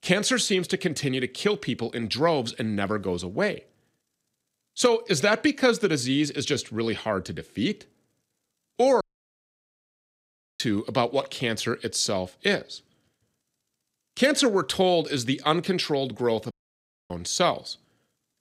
cancer seems to continue to kill people in droves and never goes away. So, is that because the disease is just really hard to defeat? Or to about what cancer itself is? cancer we're told is the uncontrolled growth of own cells